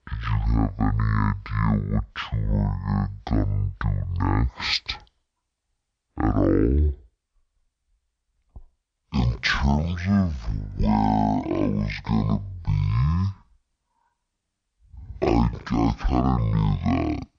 did you have any idea what you were gonna do next at all in terms of where I was gonna be, I, I kind of knew that.